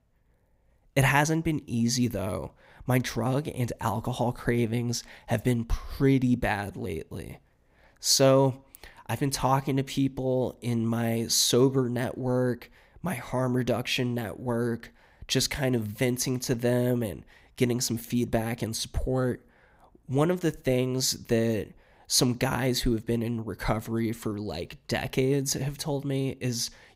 It hasn't been easy, though. My drug and alcohol cravings have been pretty bad lately. So, I've been talking to people in my sober network, my harm reduction network, just kind of venting to them and getting some feedback and support. One of the things that some guys who have been in recovery for like decades have told me is